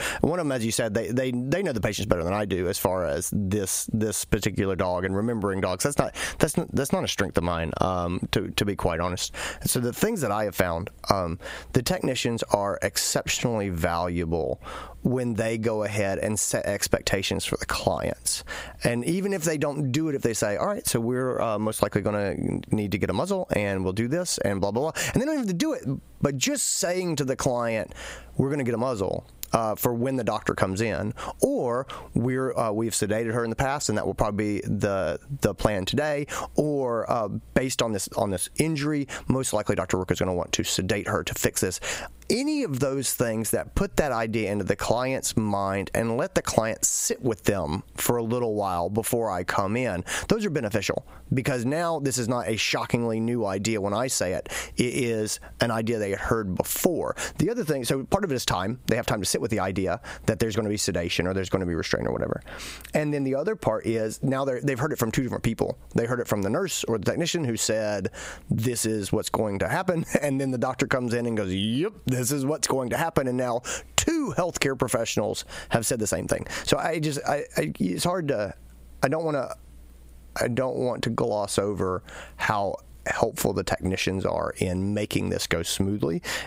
one of them, as you said they, they, they know the patients better than I do, as far as this this particular dog and remembering dogs that 's not that's not that's not a strength of mine um to to be quite honest, so the things that I have found um the technicians are exceptionally valuable when they go ahead and set expectations for the clients, and even if they don't do it if they say all right, so we're uh, most likely going to need to get a muzzle and we'll do this and blah blah blah, and they don't even have to do it, but just saying to the client. We're going to get a muzzle uh, for when the doctor comes in, or we're uh, we've sedated her in the past, and that will probably be the the plan today. Or uh, based on this on this injury, most likely, Doctor Rook is going to want to sedate her to fix this. Any of those things that put that idea into the client's mind and let the client sit with them for a little while before I come in, those are beneficial because now this is not a shockingly new idea when I say it. It is. An idea they had heard before. The other thing, so part of it is time. They have time to sit with the idea that there's going to be sedation or there's going to be restraint or whatever. And then the other part is now they've heard it from two different people. They heard it from the nurse or the technician who said this is what's going to happen, and then the doctor comes in and goes, "Yep, this is what's going to happen." And now two healthcare professionals have said the same thing. So I just, I, I it's hard to, I don't want to, I don't want to gloss over how. Helpful the technicians are in making this go smoothly.